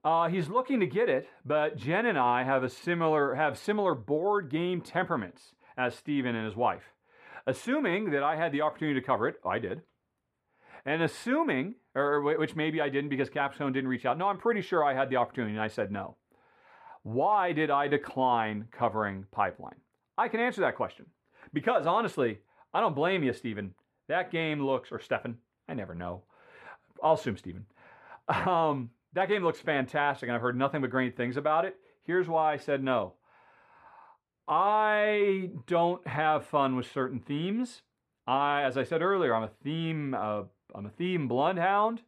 uh, he's looking to get it but jen and i have a similar have similar board game temperaments as steven and his wife assuming that i had the opportunity to cover it i did and assuming or, which maybe i didn't because capstone didn't reach out no i'm pretty sure i had the opportunity and i said no why did i decline covering pipeline i can answer that question because honestly i don't blame you stephen that game looks or Stefan. i never know i'll assume stephen um, that game looks fantastic and i've heard nothing but great things about it here's why i said no i don't have fun with certain themes i as i said earlier i'm a theme uh, i'm a theme bloodhound